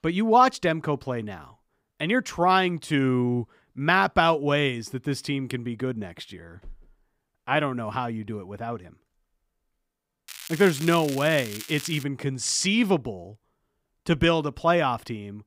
But you watch Demco play now and you're trying to map out ways that this team can be good next year. I don't know how you do it without him. Like there's no way it's even conceivable to build a playoff team